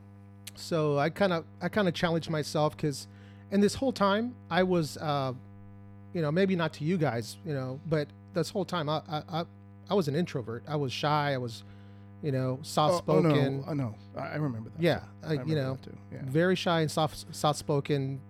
So, I kind of I kind of challenged myself cuz and this whole time I was uh you know, maybe not to you guys, you know, but this whole time I I I, I was an introvert. I was shy. I was you know, soft spoken. I oh, know. Oh oh no. I remember that. Yeah, too. I, you, you know. That too. Yeah. Very shy and soft soft spoken.